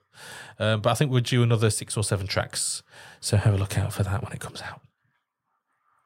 but I think we'll do another six or seven tracks. So have a look out for that when it comes out.